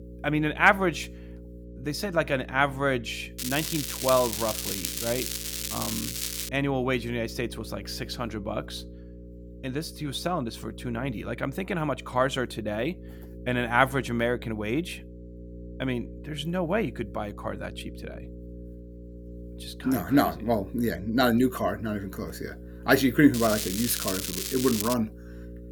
I mean, an average. They said like an average 1912, roughly, right? Um, annual wage in the United States was like 600 bucks. And this, he was selling this for two ninety. Like I'm thinking, how much cars are today, and an average American wage? I mean, there's no way you could buy a car that cheap today. Just no, no. Well, yeah, not a new car, not even close. Yeah, actually, you couldn't even buy like a used car if it it wouldn't run.